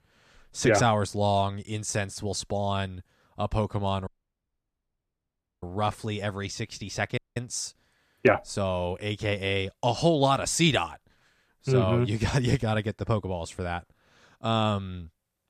six yeah. hours long incense will spawn a pokemon roughly every sixty seconds yeah so aka a whole lot of c so mm-hmm. you got you gotta get the pokeballs for that um